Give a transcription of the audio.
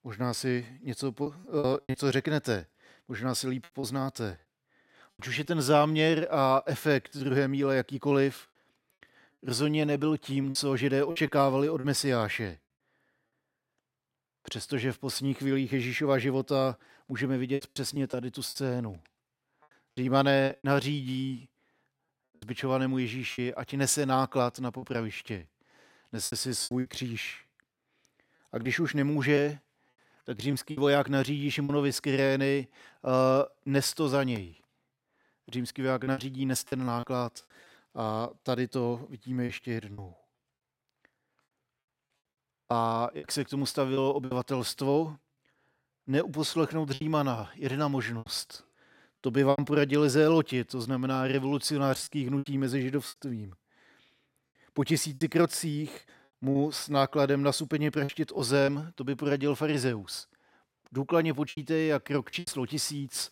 Možná si něco, po, uh, něco řeknete, možná si líp poznáte. Ať už je ten záměr a efekt druhé míle jakýkoliv, rozhodně nebyl tím, co Židé očekávali od Mesiáše. Přestože v posledních chvílích Ježíšova života můžeme vidět přesně tady tu scénu. Římané nařídí zbičovanému Ježíši, ať nese náklad na popraviště, nese si svůj kříž. A když už nemůže, tak římský voják nařídí Šimonovi z Kyrény, to za něj. Římský voják nařídí, nes ten náklad a tady to vidíme ještě jednou. A jak se k tomu stavilo obyvatelstvo? Neuposlechnout Římana, jedna možnost, to by vám poradili ze to znamená revolucionářský hnutí mezi židovstvím. Po tisíci krocích mu s nákladem na supeně praštit o zem, to by poradil farizeus. Důkladně počítej, jak krok číslo tisíc,